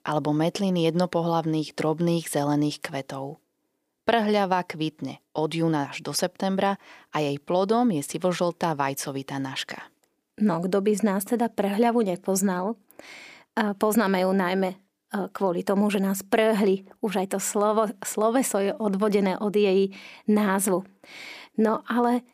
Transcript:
alebo metliny jednopohlavných drobných zelených kvetov. Prhľava kvitne od júna až do septembra a jej plodom je sivožltá vajcovitá naška. No, kto by z nás teda prehľavu nepoznal, poznáme ju najmä kvôli tomu, že nás prehli už aj to slove sloveso je odvodené od jej názvu. No, ale